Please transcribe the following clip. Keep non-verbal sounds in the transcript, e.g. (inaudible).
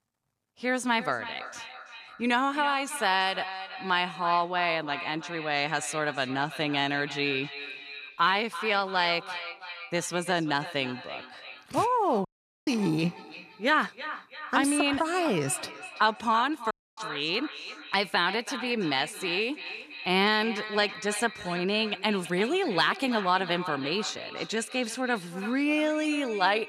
Here's my verdict. You know how I said my hallway and like entryway has sort of a nothing energy? I feel like this was a nothing book. Oh, really? (laughs) yeah. I'm I mean, surprised. Uh, upon first read, I found it to be messy and like disappointing and really lacking a lot of information. It just gave sort of really